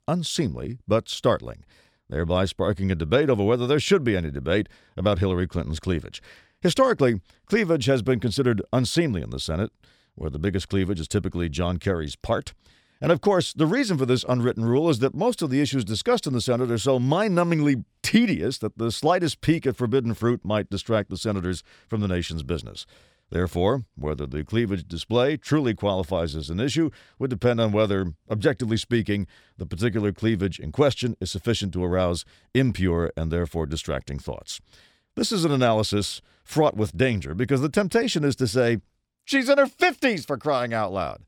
unseemly, but startling—thereby sparking a debate over whether there should be any debate about Hillary Clinton's cleavage. Historically, cleavage has been considered unseemly in the Senate, where the biggest cleavage is typically John Kerry's part. And of course, the reason for this unwritten rule is that most of the issues discussed in the Senate are so mind numbingly tedious that the slightest peek at forbidden fruit might distract the senators from the nation's business. Therefore, whether the cleavage display truly qualifies as an issue would depend on whether, objectively speaking, the particular cleavage in question is sufficient to arouse impure and therefore distracting thoughts. This is an analysis fraught with danger because the temptation is to say, she's in her 50s for crying out loud.